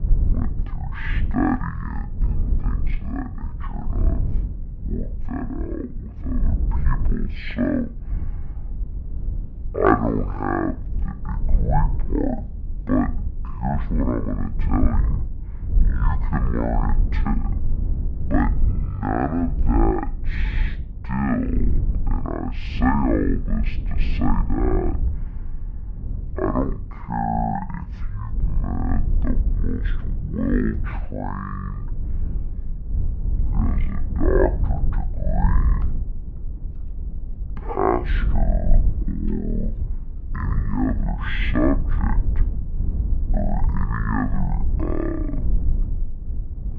went through study and things of that nature and i've worked that out with other people so i don't have the degree part but here's what i'm going to tell you you can learn it too but none of that still and i say all this to say that i don't care if you've met the most well trained who has a doctorate degree pastor or any other subject or any other uh,